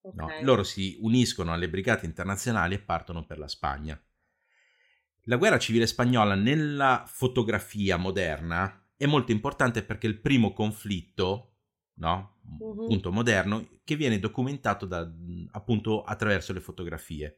No? Loro si uniscono alle brigate internazionali e partono per la Spagna. La guerra civile spagnola nella fotografia moderna è molto importante perché è il primo conflitto, no? appunto, moderno che viene documentato da, appunto, attraverso le fotografie.